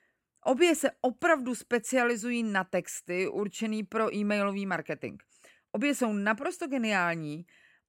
obě se opravdu specializují na texty určený pro e-mailový marketing. Obě jsou naprosto geniální.